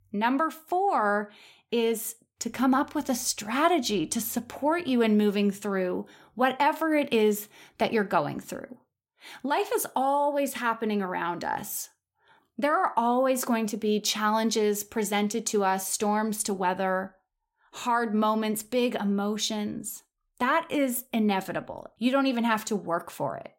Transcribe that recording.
Number four is to come up with a strategy to support you in moving through whatever it is that you're going through. Life is always happening around us. There are always going to be challenges presented to us, storms to weather, hard moments, big emotions. That is inevitable. You don't even have to work for it.